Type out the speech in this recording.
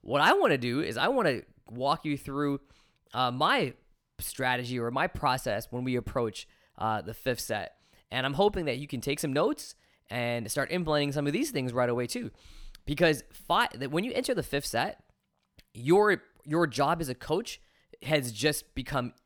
what I want to do is I want to walk you through uh, my strategy or my process when we approach uh, the fifth set, and I'm hoping that you can take some notes and start implementing some of these things right away too, because fi- when you enter the fifth set, your your job as a coach. Has just become